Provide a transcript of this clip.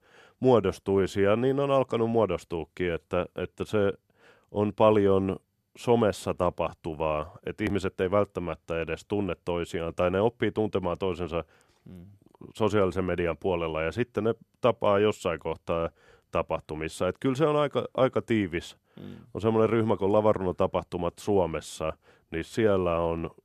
muodostuisi ja niin on alkanut muodostuukin, että, että se on paljon somessa tapahtuvaa, että ihmiset ei välttämättä edes tunne toisiaan, tai ne oppii tuntemaan toisensa mm. sosiaalisen median puolella, ja sitten ne tapaa jossain kohtaa tapahtumissa. Että kyllä se on aika, aika tiivis. Mm. On semmoinen ryhmä kuin tapahtumat Suomessa, niin siellä on